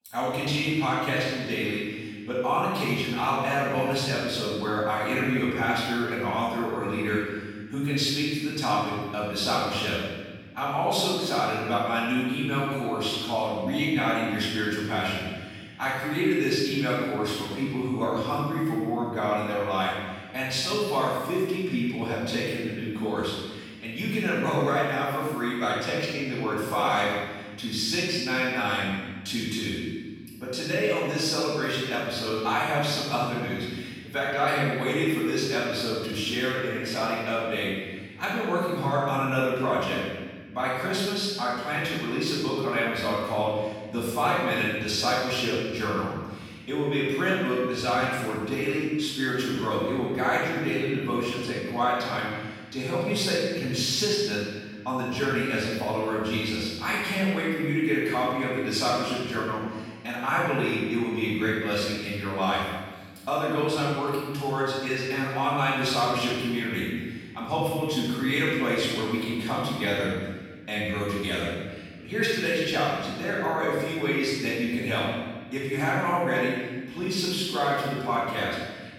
I will continue podcasting daily, but on occasion I'll add a bonus episode where I interview a pastor, an author or leader who can speak to the topic of discipleship. I'm also excited about my new email course called Reigniting Your Spiritual Passion. I created this email course for people who are hungry for more of God in their life. And so far, 50 people have taken the new course. And you can enroll right now for free by texting the word 5 to 69922. But today, on this celebration episode, I have some other news. In fact, I have waited for this episode to share an exciting update. I've been working hard on another project. By Christmas, I plan to release a book on Amazon called The Five Minute Discipleship Journal. It will be a print book designed for daily spiritual growth. It will guide your daily devotions and quiet time to help you stay consistent on the journey as a follower of Jesus. I can't wait for you to get a copy of the Discipleship Journal, and I believe it will be a great blessing in your life. Other goals I'm working towards is an online discipleship community. I'm hopeful to create a place where we can come together. And grow together. But here's today's challenge. There are a few ways that you can help. If you haven't already, please subscribe to the podcast.